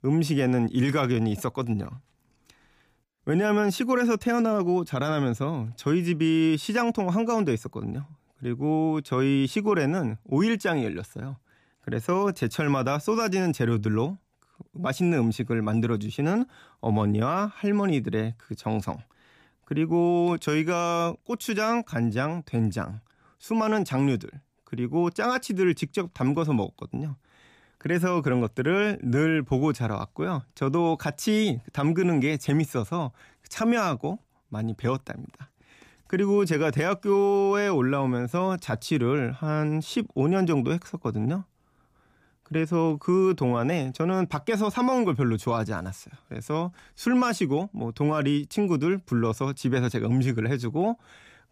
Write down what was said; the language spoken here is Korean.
음식에는 일가견이 있었거든요. 왜냐하면 시골에서 태어나고 자라나면서 저희 집이 시장통 한가운데 있었거든요. 그리고 저희 시골에는 오일장이 열렸어요. 그래서 제철마다 쏟아지는 재료들로 맛있는 음식을 만들어 주시는 어머니와 할머니들의 그 정성 그리고 저희가 고추장 간장 된장 수많은 장류들 그리고 장아찌들을 직접 담궈서 먹었거든요. 그래서 그런 것들을 늘 보고 자라왔고요. 저도 같이 담그는 게 재밌어서 참여하고 많이 배웠답니다. 그리고 제가 대학교에 올라오면서 자취를 한 15년 정도 했었거든요. 그래서 그 동안에 저는 밖에서 사 먹는 걸 별로 좋아하지 않았어요. 그래서 술 마시고 뭐 동아리 친구들 불러서 집에서 제가 음식을 해 주고